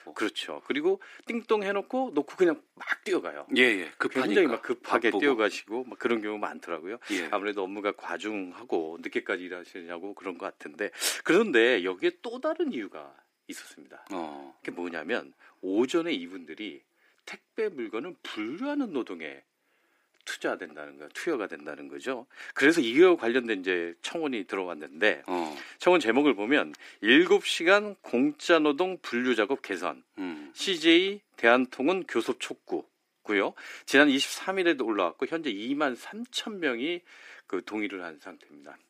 그렇죠. 그리고 띵동 해놓고 놓고 그냥 막 뛰어가요. 예, 예. 급하니까. 굉장히 막 급하게 바보가. 뛰어가시고 막 그런 경우가 많더라고요. 예. 아무래도 업무가 과중하고 늦게까지 일하시냐고 그런 것 같은데 그런데 여기에 또 다른 이유가 있었습니다. 어. 그게 뭐냐면 오전에 이분들이 택배 물건을 분류하는 노동에 투자된다는 거야. 투여가 된다는 거죠. 그래서 이거 관련된 이제 청원이 들어왔는데, 어. 청원 제목을 보면, 7시간 공짜 노동 분류 작업 개선, 음. CJ 대한통운 교섭 촉구,고요. 지난 23일에도 올라왔고, 현재 2만 3천 명이 그 동의를 한 상태입니다.